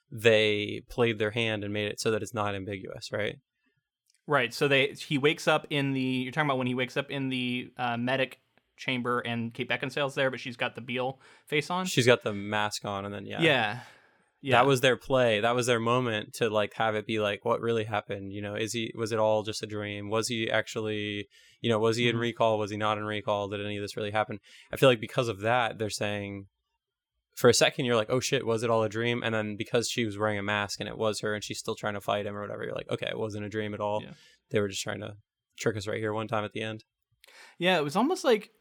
they played their hand and made it so that it's not ambiguous right Right, so they he wakes up in the you're talking about when he wakes up in the uh, medic chamber and Kate Beckinsale's there, but she's got the Beale face on. She's got the mask on, and then yeah. yeah, yeah, that was their play. That was their moment to like have it be like, what really happened? You know, is he was it all just a dream? Was he actually, you know, was he mm-hmm. in recall? Was he not in recall? Did any of this really happen? I feel like because of that, they're saying. For a second, you're like, oh shit, was it all a dream? And then because she was wearing a mask and it was her and she's still trying to fight him or whatever, you're like, okay, it wasn't a dream at all. Yeah. They were just trying to trick us right here one time at the end. Yeah, it was almost like